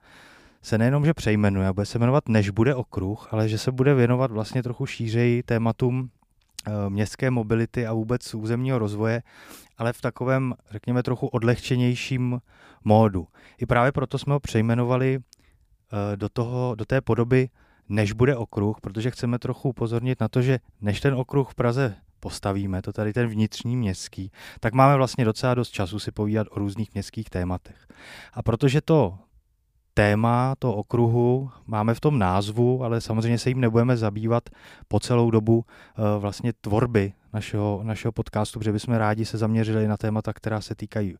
se nejenom, že přejmenuje, a bude se jmenovat Než bude okruh, ale že se bude věnovat vlastně trochu šířej tématům Městské mobility a vůbec územního rozvoje, ale v takovém, řekněme, trochu odlehčenějším módu. I právě proto jsme ho přejmenovali do, toho, do té podoby, než bude okruh, protože chceme trochu upozornit na to, že než ten okruh v Praze postavíme, to tady ten vnitřní městský, tak máme vlastně docela dost času si povídat o různých městských tématech. A protože to. Téma toho okruhu, máme v tom názvu, ale samozřejmě se jim nebudeme zabývat po celou dobu vlastně tvorby našeho, našeho podcastu, protože bychom rádi se zaměřili na témata, která se týkají